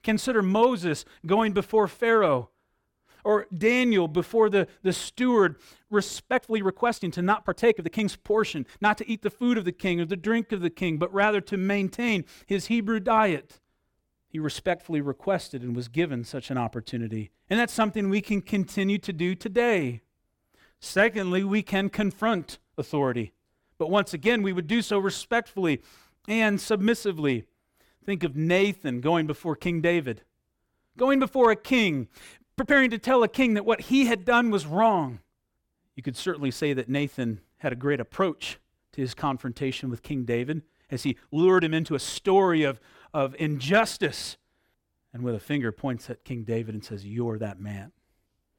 Consider Moses going before Pharaoh. Or Daniel before the, the steward, respectfully requesting to not partake of the king's portion, not to eat the food of the king or the drink of the king, but rather to maintain his Hebrew diet. He respectfully requested and was given such an opportunity. And that's something we can continue to do today. Secondly, we can confront authority. But once again, we would do so respectfully and submissively. Think of Nathan going before King David, going before a king. Preparing to tell a king that what he had done was wrong. You could certainly say that Nathan had a great approach to his confrontation with King David as he lured him into a story of, of injustice and with a finger points at King David and says, You're that man.